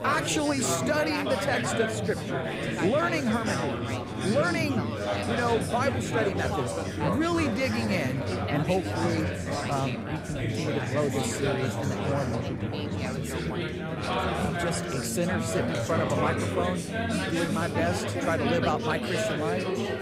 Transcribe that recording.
actually studying the text of scripture learning hermeneutics learning you know bible study methods really digging in and hopefully um, we can continue to grow this series and that more and more people will participate i'm just a sinner sitting in front of a microphone Doing my best to try to live out my Christian life.